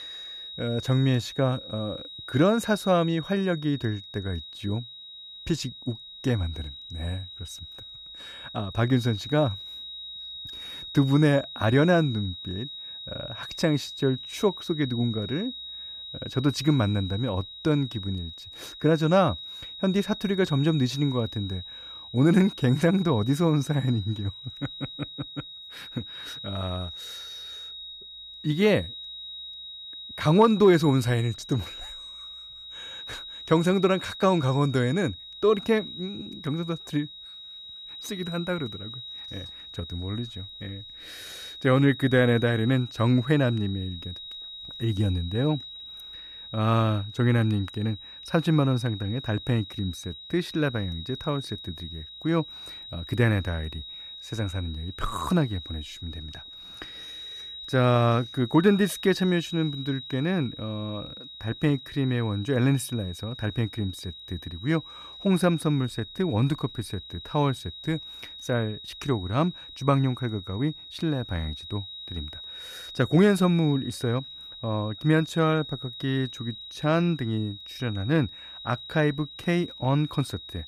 정미애 씨가. 어, 그런 사소함이 활력이 될 때가 있죠. 피식 웃게 만드는. 네, 그렇습니다. 아 박윤선 씨가 두 분의 아련한 눈빛, 학창 시절 추억 속의 누군가를 저도 지금 만난다면 어떤 기분일지. 그나저나 현디 사투리가 점점 느신는것 같은데 오늘은 갱상도 어디서 온 사연인겨. 아 이게 강원도에서 온 사연일지도 몰라. 경상도랑 가까운 강원도에는 또 이렇게, 음, 경상도 쓰기도 한다 그러더라고요. 예, 저도 모르죠. 예. 제 오늘 그대안의 다이리는 정회남님의 일기였, 일기였는데요 아, 정회남님께는 3 0만원 상당의 달팽이 크림 세트, 신라방향제, 타월 세트 드리겠고요. 아, 그대안의 다이리, 세상 사는 여행 기 편하게 보내주시면 됩니다. 자, 그, 골든디스크에 참여해주시는 분들께는, 어, 달팽이 크림의 원조, 엘렌이슬라에서 달팽이 크림 세트 드리고요. 홍삼 선물 세트, 원두커피 세트, 타월 세트, 쌀 10kg, 주방용 칼과가위 실내 방향지도 드립니다. 자, 공연 선물 있어요. 어, 김현철, 박학기, 조기찬 등이 출연하는 아카이브 K-on